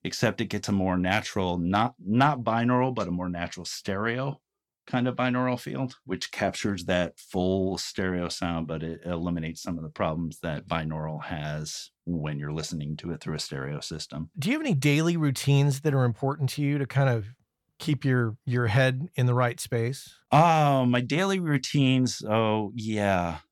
except it gets a more natural not not binaural but a more natural stereo kind of binaural field which captures that full stereo sound but it eliminates some of the problems that binaural has when you're listening to it through a stereo system do you have any daily routines that are important to you to kind of keep your your head in the right space oh my daily routines oh yeah